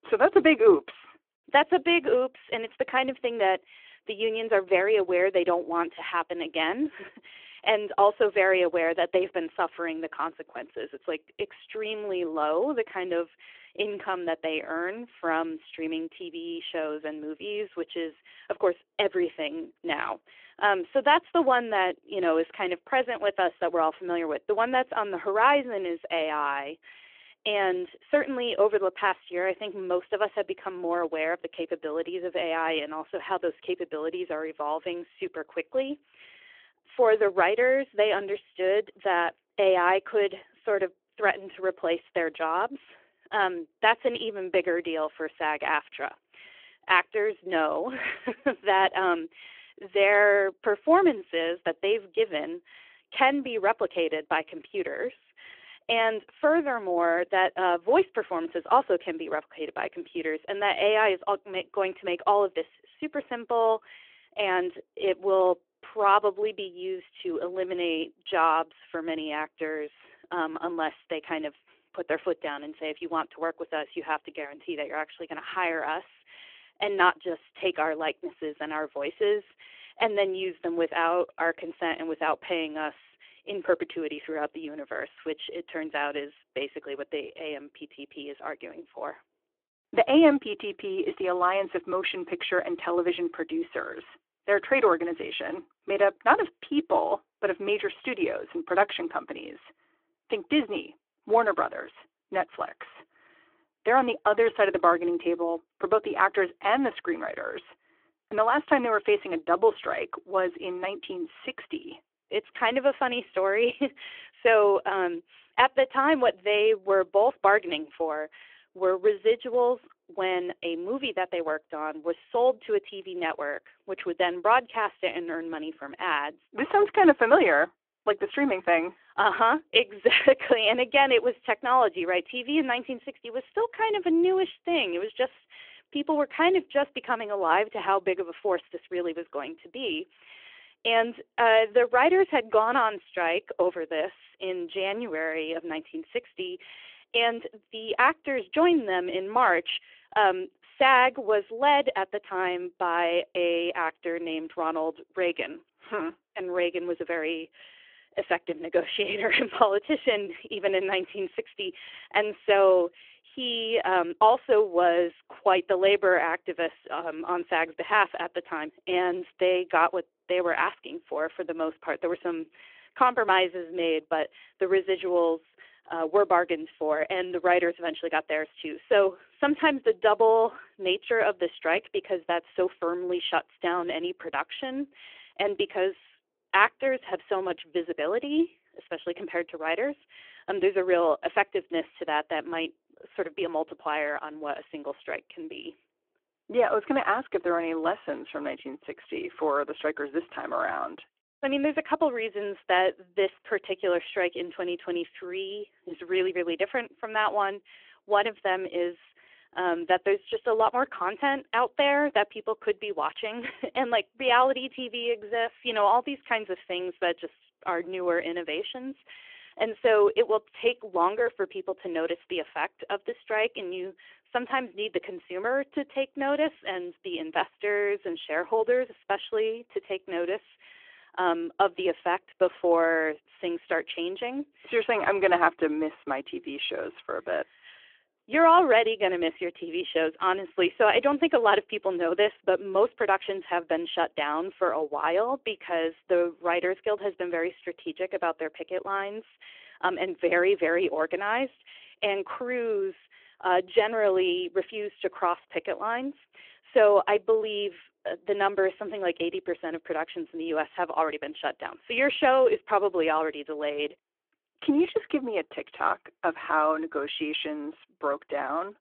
So that's a big oops that's a big oops and it's the kind of thing that the unions are very aware they don't want to happen again and also very aware that they've been suffering the consequences it's like extremely low the kind of income that they earn from streaming tv shows and movies which is of course everything now um, so that's the one that you know is kind of present with us that we're all familiar with the one that's on the horizon is ai and certainly over the past year, I think most of us have become more aware of the capabilities of AI and also how those capabilities are evolving super quickly. For the writers, they understood that AI could sort of threaten to replace their jobs. Um, that's an even bigger deal for SAG AFTRA. Actors know that um, their performances that they've given. Can be replicated by computers. And furthermore, that uh, voice performances also can be replicated by computers, and that AI is all ma- going to make all of this super simple. And it will probably be used to eliminate jobs for many actors um, unless they kind of put their foot down and say, if you want to work with us, you have to guarantee that you're actually going to hire us. And not just take our likenesses and our voices and then use them without our consent and without paying us in perpetuity throughout the universe, which it turns out is basically what the AMPTP is arguing for. The AMPTP is the Alliance of Motion Picture and Television Producers. They're a trade organization made up not of people, but of major studios and production companies. Think Disney, Warner Brothers, Netflix. They're on the other side of the bargaining table for both the actors and the screenwriters. And the last time they were facing a double strike was in 1960. It's kind of a funny story. so, um, at the time, what they were both bargaining for were residuals when a movie that they worked on was sold to a TV network, which would then broadcast it and earn money from ads. This sounds kind of familiar like the streaming thing, uh-huh. exactly. and again, it was technology, right? tv in 1960 was still kind of a newish thing. it was just people were kind of just becoming alive to how big of a force this really was going to be. and uh, the writers had gone on strike over this in january of 1960, and the actors joined them in march. Um, sag was led at the time by a actor named ronald reagan. Hmm. and reagan was a very. Effective negotiator and politician, even in 1960. And so he um, also was quite the labor activist um, on SAG's behalf at the time. And they got what they were asking for for the most part. There were some compromises made, but the residuals uh, were bargained for, and the writers eventually got theirs too. So sometimes the double nature of the strike, because that so firmly shuts down any production, and because Actors have so much visibility, especially compared to writers. Um, there's a real effectiveness to that that might sort of be a multiplier on what a single strike can be. Yeah, I was going to ask if there are any lessons from 1960 for the strikers this time around. I mean, there's a couple reasons that this particular strike in 2023 is really, really different from that one. One of them is um, that there's just a lot more content out there that people could be watching. and like reality TV exists, you know, all these kinds of things that just are newer innovations. And so it will take longer for people to notice the effect of the strike. And you sometimes need the consumer to take notice and the investors and shareholders, especially, to take notice um, of the effect before things start changing. So you're saying I'm going to have to miss my TV shows for a bit? You're already going to miss your TV shows, honestly. So, I don't think a lot of people know this, but most productions have been shut down for a while because the Writers Guild has been very strategic about their picket lines um, and very, very organized. And crews uh, generally refuse to cross picket lines. So, I believe the number is something like 80% of productions in the US have already been shut down. So, your show is probably already delayed. Can you just give me a TikTok of how negotiations broke down